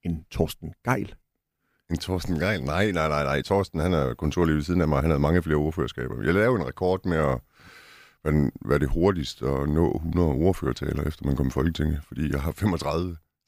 en Torsten Geil? En Torsten Geil? Nej, nej, nej, nej. Torsten, han er kontrol, siden af mig. Han havde mange flere ordførerskaber. Jeg lavede en rekord med at hvad, var det hurtigst at nå 100 ordførertaler, efter man kom i Folketinget, fordi jeg har 35.